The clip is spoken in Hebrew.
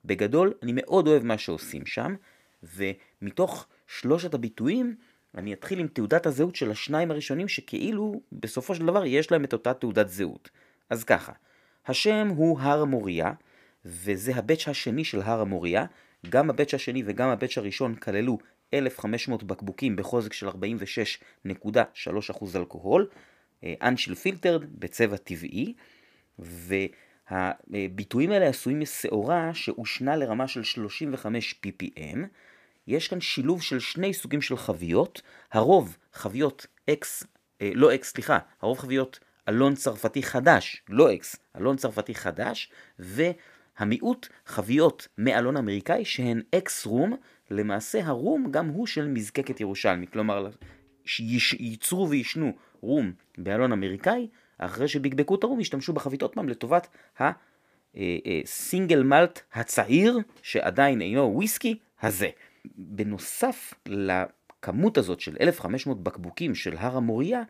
בגדול, אני מאוד אוהב מה שעושים שם. ומתוך שלושת הביטויים, אני אתחיל עם תעודת הזהות של השניים הראשונים, שכאילו, בסופו של דבר, יש להם את אותה תעודת זהות. אז ככה, השם הוא הר המוריה, וזה הבץ' השני של הר המוריה, גם הבץ' השני וגם הבץ' הראשון כללו אלף חמש מאות בקבוקים בחוזק של ארבעים ושש נקודה שלוש אחוז אלכוהול אנשל פילטר בצבע טבעי והביטויים האלה עשויים משעורה שהושנה לרמה של שלושים וחמש פיפיאם יש כאן שילוב של שני סוגים של חביות הרוב חביות אקס אה, לא אקס סליחה הרוב חביות אלון צרפתי חדש לא אקס אלון צרפתי חדש והמיעוט חביות מאלון אמריקאי שהן אקסרום למעשה הרום גם הוא של מזקקת ירושלמי כלומר, שייצרו ויישנו רום באלון אמריקאי, אחרי את הרום השתמשו בחביתות פעם לטובת הסינגל מלט הצעיר, שעדיין אינו וויסקי, הזה. בנוסף לכמות הזאת של 1,500 בקבוקים של הר המוריה,